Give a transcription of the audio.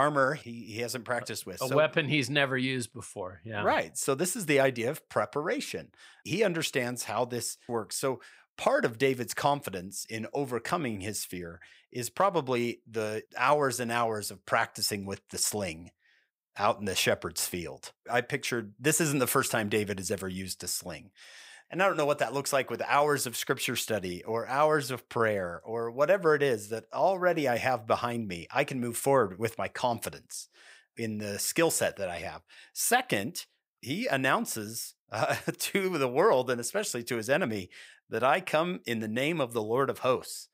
he, he hasn't practiced a, with. So, a weapon he's never used before. Yeah. Right. So, this is the idea of preparation. He understands how this works. So, part of David's confidence in overcoming his fear is probably the hours and hours of practicing with the sling out in the shepherd's field. I pictured this isn't the first time David has ever used a sling. And I don't know what that looks like with hours of scripture study or hours of prayer or whatever it is that already I have behind me. I can move forward with my confidence in the skill set that I have. Second, he announces uh, to the world and especially to his enemy that I come in the name of the Lord of hosts.